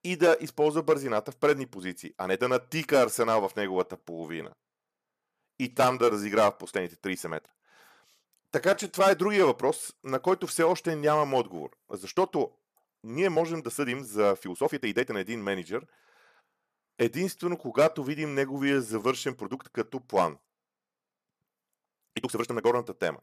и да използва бързината в предни позиции, а не да натика Арсенал в неговата половина. И там да разиграва в последните 30 метра. Така че това е другия въпрос, на който все още нямам отговор. Защото ние можем да съдим за философията и идеята на един менеджер единствено, когато видим неговия завършен продукт като план. И тук се връщам на горната тема.